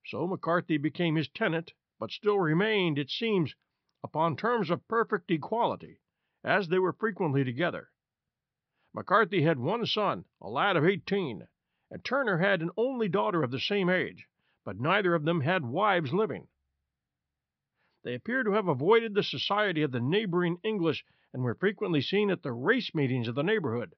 So, McCarthy became his tenant, but still remained, it seems, upon terms of perfect equality, as they were frequently together. McCarthy had one son, a lad of eighteen, and Turner had an only daughter of the same age, but neither of them had wives living. They appear to have avoided the society of the neighboring English and were frequently seen at the race meetings of the neighborhood.